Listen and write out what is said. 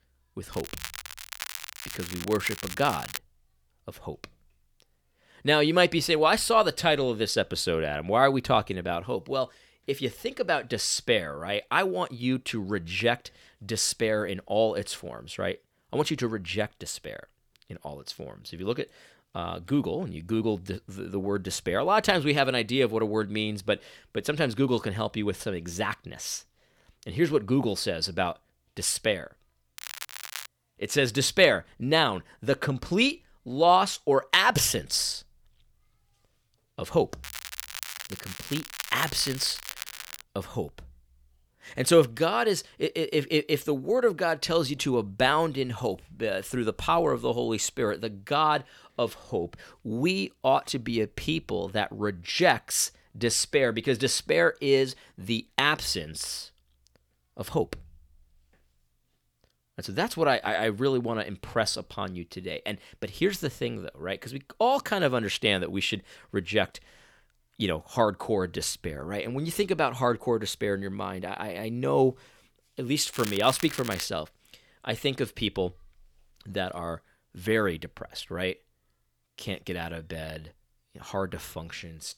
with hope because we worship a god of hope now you might be saying well i saw the title of this episode adam why are we talking about hope well if you think about despair right i want you to reject despair in all its forms right i want you to reject despair in all its forms if you look at uh, google, and you google d- the word despair. A lot of times we have an idea of what a word means, but but sometimes Google can help you with some exactness. And here's what Google says about despair. It says despair, noun, the complete loss or absence of hope. the complete absence of hope. And so, if God is, if, if if the Word of God tells you to abound in hope uh, through the power of the Holy Spirit, the God of hope, we ought to be a people that rejects despair, because despair is the absence of hope. And so, that's what I I really want to impress upon you today. And but here's the thing, though, right? Because we all kind of understand that we should reject you know hardcore despair right and when you think about hardcore despair in your mind I, I know at least for me i'll speak for myself i think of people that are very depressed right can't get out of bed hard to function